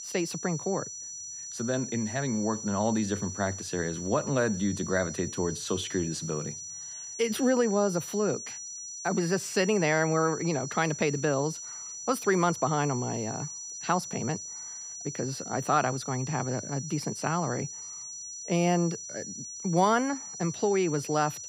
state Supreme Court. So then, in having worked in all these different practice areas, what led you to gravitate towards Social Security disability? It really was a fluke. I was just sitting there and we're, you know, trying to pay the bills. I was three months behind on my uh, house payment. Because I thought I was going to have a, a decent salary. And one employee was left